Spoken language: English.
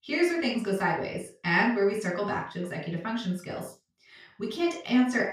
Here's where things go sideways and where we circle back to executive function skills. We can't answer